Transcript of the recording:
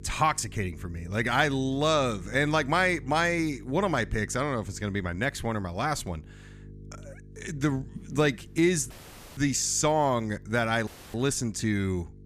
for me. Like I love and like my my one of my picks. I don't know if it's gonna be my next one or my last one. Uh, the like is the song that I listened to